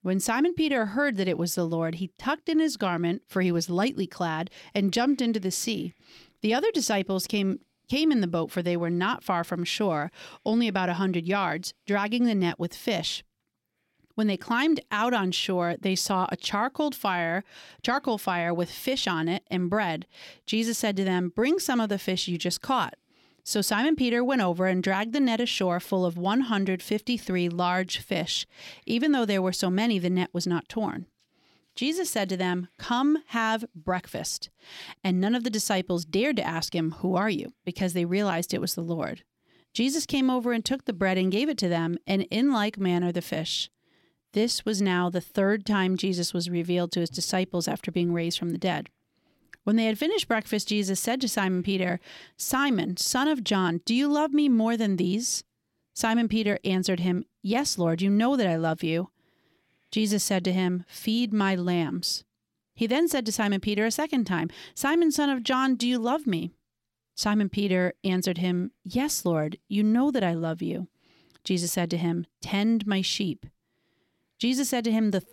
when simon peter heard that it was the lord he tucked in his garment for he was lightly clad and jumped into the sea the other disciples came, came in the boat for they were not far from shore only about a hundred yards dragging the net with fish. when they climbed out on shore they saw a charcoal fire charcoal fire with fish on it and bread jesus said to them bring some of the fish you just caught. So Simon Peter went over and dragged the net ashore full of 153 large fish. Even though there were so many, the net was not torn. Jesus said to them, Come have breakfast. And none of the disciples dared to ask him, Who are you? because they realized it was the Lord. Jesus came over and took the bread and gave it to them, and in like manner the fish. This was now the third time Jesus was revealed to his disciples after being raised from the dead. When they had finished breakfast, Jesus said to Simon Peter, Simon, son of John, do you love me more than these? Simon Peter answered him, Yes, Lord, you know that I love you. Jesus said to him, Feed my lambs. He then said to Simon Peter a second time, Simon, son of John, do you love me? Simon Peter answered him, Yes, Lord, you know that I love you. Jesus said to him, Tend my sheep. Jesus said to him the